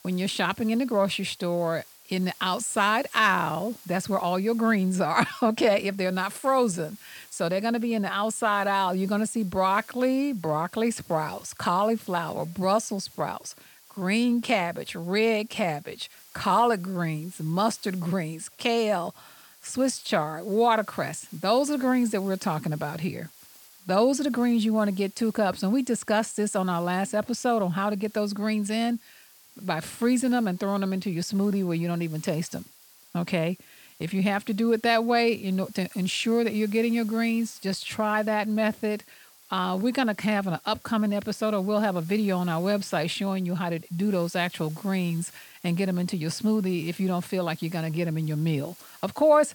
when you're shopping in the grocery store, in the outside aisle, that's where all your greens are, okay? If they're not frozen. So, they're gonna be in the outside aisle. You're gonna see broccoli, broccoli sprouts, cauliflower, Brussels sprouts, green cabbage, red cabbage, collard greens, mustard greens, kale swiss chard watercress those are the greens that we're talking about here those are the greens you want to get two cups and we discussed this on our last episode on how to get those greens in by freezing them and throwing them into your smoothie where you don't even taste them okay if you have to do it that way you know to ensure that you're getting your greens just try that method uh, we're going to have an upcoming episode, or we'll have a video on our website showing you how to do those actual greens and get them into your smoothie if you don't feel like you're going to get them in your meal. Of course,